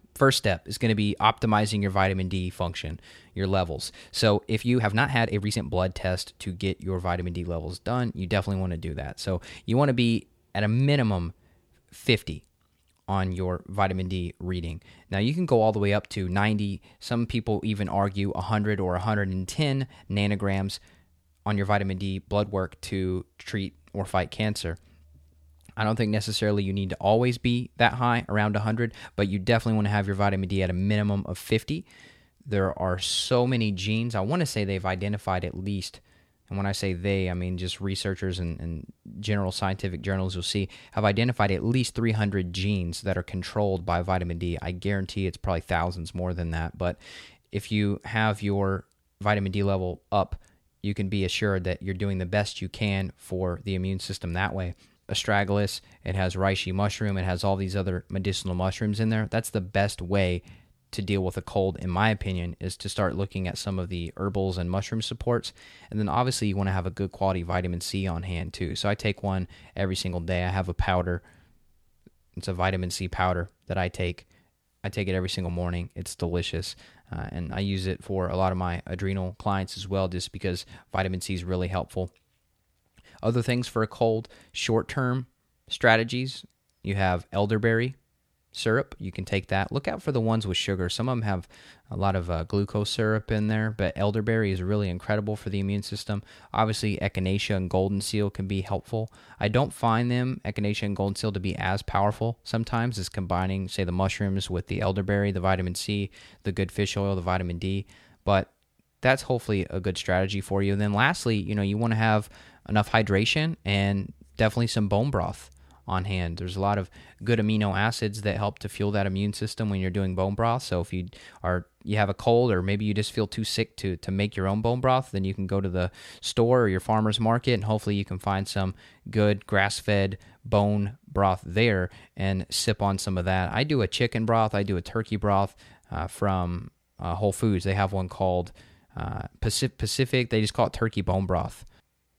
first step is going to be optimizing your vitamin D function, your levels. So, if you have not had a recent blood test to get your vitamin D levels done, you definitely want to do that. So, you want to be at a minimum 50 on your vitamin D reading. Now, you can go all the way up to 90. Some people even argue 100 or 110 nanograms. On your vitamin D blood work to treat or fight cancer. I don't think necessarily you need to always be that high, around 100, but you definitely want to have your vitamin D at a minimum of 50. There are so many genes. I want to say they've identified at least, and when I say they, I mean just researchers and, and general scientific journals, you'll see, have identified at least 300 genes that are controlled by vitamin D. I guarantee it's probably thousands more than that. But if you have your vitamin D level up, you can be assured that you're doing the best you can for the immune system that way astragalus it has reishi mushroom it has all these other medicinal mushrooms in there that's the best way to deal with a cold in my opinion is to start looking at some of the herbals and mushroom supports and then obviously you want to have a good quality vitamin c on hand too so i take one every single day i have a powder it's a vitamin c powder that i take I take it every single morning. It's delicious. Uh, and I use it for a lot of my adrenal clients as well, just because vitamin C is really helpful. Other things for a cold, short term strategies, you have elderberry. Syrup, you can take that. Look out for the ones with sugar. Some of them have a lot of uh, glucose syrup in there, but elderberry is really incredible for the immune system. Obviously, echinacea and golden seal can be helpful. I don't find them, echinacea and golden seal, to be as powerful sometimes as combining, say, the mushrooms with the elderberry, the vitamin C, the good fish oil, the vitamin D, but that's hopefully a good strategy for you. And then, lastly, you know, you want to have enough hydration and definitely some bone broth. On hand, there's a lot of good amino acids that help to fuel that immune system when you're doing bone broth. So if you are you have a cold or maybe you just feel too sick to to make your own bone broth, then you can go to the store or your farmer's market and hopefully you can find some good grass-fed bone broth there and sip on some of that. I do a chicken broth. I do a turkey broth uh, from uh, Whole Foods. They have one called uh, Pacific, Pacific. They just call it turkey bone broth.